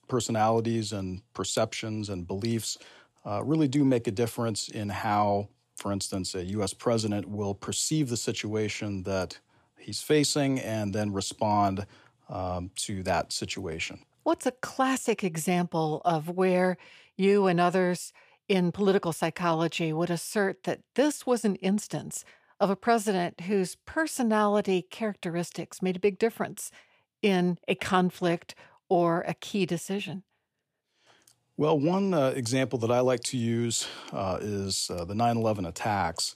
personalities and perceptions and beliefs uh, really do make a difference in how, for instance, a U.S. president will perceive the situation that he's facing and then respond um, to that situation. What's a classic example of where you and others in political psychology would assert that this was an instance of a president whose personality characteristics made a big difference? In a conflict or a key decision? Well, one uh, example that I like to use uh, is uh, the 9 11 attacks.